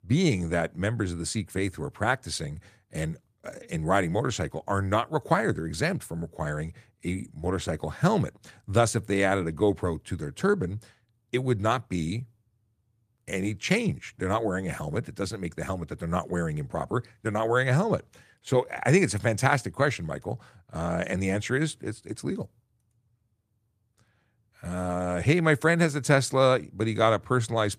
being that members of the sikh faith who are practicing and in uh, riding motorcycle are not required, they're exempt from requiring a motorcycle helmet. thus, if they added a gopro to their turban, it would not be any change. they're not wearing a helmet. it doesn't make the helmet that they're not wearing improper. they're not wearing a helmet. so i think it's a fantastic question, michael. Uh, and the answer is it's, it's legal. Uh, hey, my friend has a tesla, but he got a